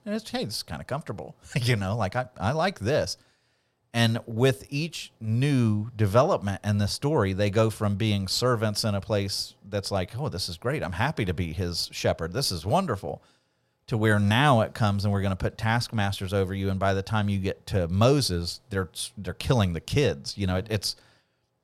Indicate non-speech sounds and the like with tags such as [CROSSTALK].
and it's hey this is kind of comfortable, [LAUGHS] you know, like I I like this. And with each new development in the story, they go from being servants in a place that's like, "Oh, this is great. I'm happy to be his shepherd. This is wonderful." To where now it comes, and we're going to put taskmasters over you. And by the time you get to Moses, they're, they're killing the kids. You know, it, it's,